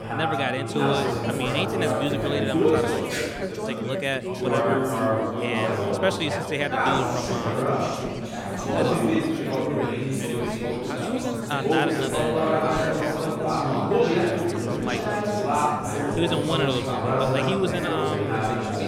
I never got into it. I mean, anything that's music related, I'm going to try to like take a look at whatever. Right. And especially since they had to dude from um I forgot his I forgot his real name. He was in uh not another not another team movie or some, something like that. Jesus. He was in one of those movies, but like he was in um